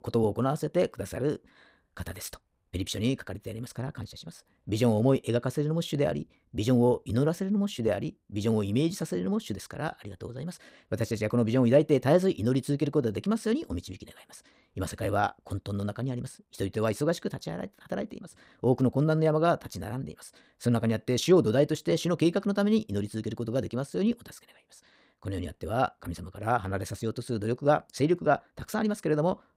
行わせてくださる方ですと。ペリプショに書かれてありますから、感謝します。ビジョンを思い描かせるのも主であり、ビジョンを祈らせるのも主であり、ビジョンをイメージさせるのも主ですからありがとうございます私たちはこのビジョンを抱いて絶えず祈り続けることができますようにお導き願います今世界は混沌の中にあります人々は忙しく立ちら働いています多くの困難の山が立ち並んでいますその中にあって主を土台として主の計画のために祈り続けることができますようにお助け願いますこの世にあっては、神様から離れさせようとする努力が、精力がたくさんありますけれども